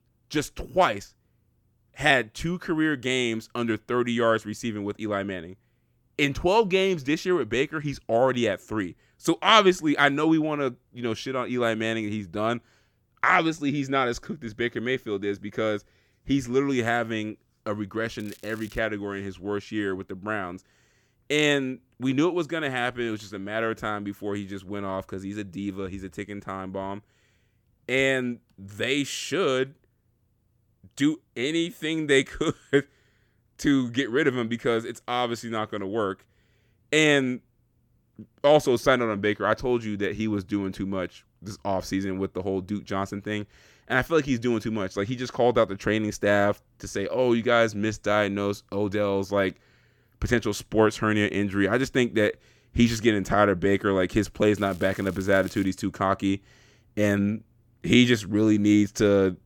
just twice had two career games under 30 yards receiving with eli manning in 12 games this year with baker he's already at three so obviously i know we want to you know shit on eli manning and he's done obviously he's not as cooked as baker mayfield is because he's literally having a regression in every category in his worst year with the browns and we knew it was going to happen. It was just a matter of time before he just went off because he's a diva. He's a ticking time bomb, and they should do anything they could to get rid of him because it's obviously not going to work. And also, sign on Baker. I told you that he was doing too much this off season with the whole Duke Johnson thing, and I feel like he's doing too much. Like he just called out the training staff to say, "Oh, you guys misdiagnosed Odell's like." potential sports hernia injury. I just think that he's just getting tired of Baker. Like his play's not backing up his attitude. He's too cocky. And he just really needs to